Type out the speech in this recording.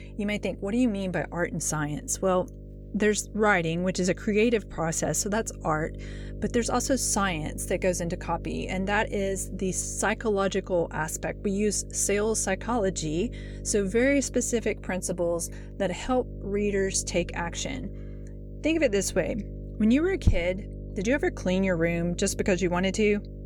you might think, what do you mean by art and science? Well, there's writing, which is a creative process. So that's art. But there's also science that goes into copy, and that is the psychological aspect. We use sales psychology. So very specific principles that help readers take action. Think of it this way When you were a kid, did you ever clean your room just because you wanted to?